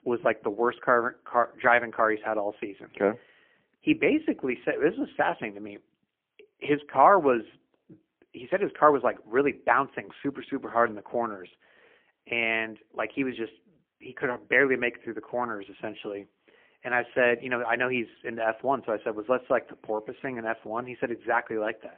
was like the worst car, car driving car he's had all season. Okay. He basically said, This was fascinating to me. His car was, he said his car was like really bouncing super, super hard in the corners. And like he was just, he could barely make it through the corners essentially. And I said, You know, I know he's into F1. So I said, Was less like the porpoising in F1? He said exactly like